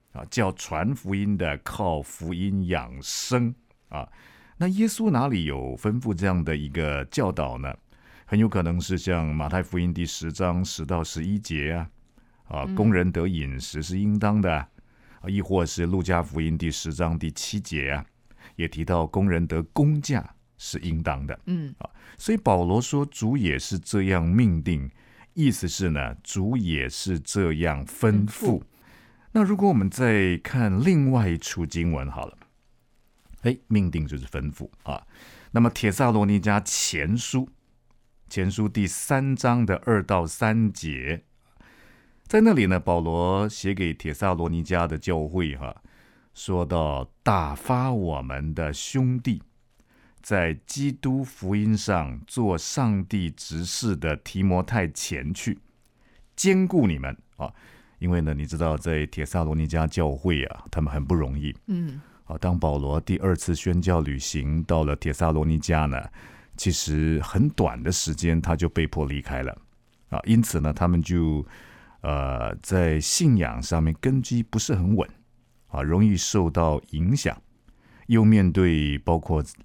啊，叫传福音的靠福音养生啊。那耶稣哪里有吩咐这样的一个教导呢？很有可能是像马太福音第十章十到十一节啊，啊、嗯，工人得饮食是应当的、啊、亦或是路加福音第十章第七节啊，也提到工人得工价是应当的。嗯，啊，所以保罗说主也是这样命定，意思是呢，主也是这样吩咐。嗯、那如果我们再看另外一处经文好了。命定就是吩咐啊。那么《铁萨罗尼加前书》前书第三章的二到三节，在那里呢？保罗写给铁萨罗尼加的教会哈、啊，说到打发我们的兄弟在基督福音上做上帝执事的提摩太前去，兼顾你们啊，因为呢，你知道在铁萨罗尼加教会啊，他们很不容易，嗯。当保罗第二次宣教旅行到了铁萨罗尼迦呢，其实很短的时间他就被迫离开了啊。因此呢，他们就呃在信仰上面根基不是很稳啊，容易受到影响。又面对包括